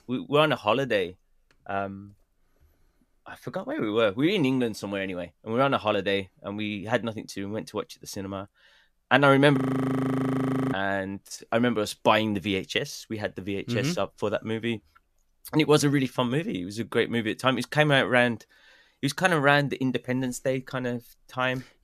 we were on a holiday um i forgot where we were we were in england somewhere anyway and we were on a holiday and we had nothing to and we went to watch it at the cinema and i remember and I remember us buying the VHS. We had the VHS mm-hmm. up for that movie, and it was a really fun movie. It was a great movie at the time. It came out around, it was kind of around the Independence Day kind of time.